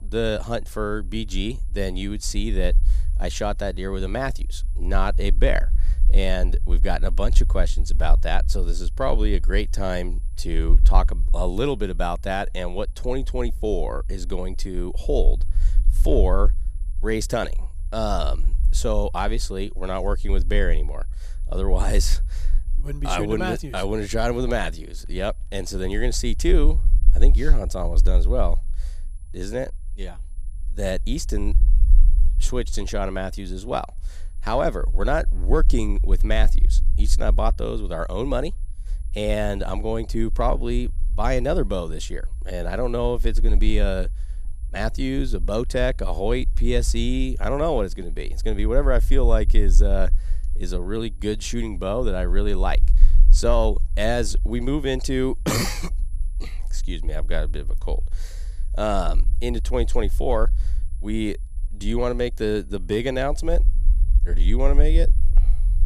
the hunt for BG, then you would see that I shot that deer with a Matthews, not a bear. And we've gotten a bunch of questions about that. So, this is probably a great time to talk a, a little bit about that and what 2024 is going to hold for raised hunting. Um, so, obviously, we're not working with Bear anymore. Otherwise, you wouldn't be shooting I, wouldn't to Matthews. Have, I wouldn't have shot him with the Matthews. Yep. And so, then you're going to see, too, I think your hunt's almost done as well, isn't it? Yeah. That Easton switched and shot a Matthews as well. However, we're not working with Matthews. Each and I bought those with our own money, and I'm going to probably buy another bow this year. And I don't know if it's going to be a Matthews, a Bowtech, a Hoyt, PSE. I don't know what it's going to be. It's going to be whatever I feel like is uh, is a really good shooting bow that I really like. So as we move into, excuse me, I've got a bit of a cold. Um, into 2024, we do you want to make the the big announcement? Or do you want to make it?